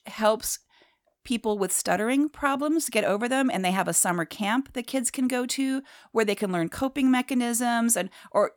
helps people with stuttering problems get over them and they have a summer camp that kids can go to where they can learn coping mechanisms and or